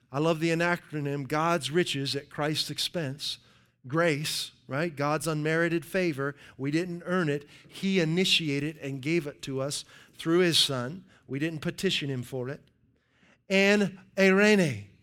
I love the anachronism, God's riches at Christ's expense. Grace, right? God's unmerited favor. We didn't earn it, He initiated and gave it to us. Through his son, we didn't petition him for it. And Irene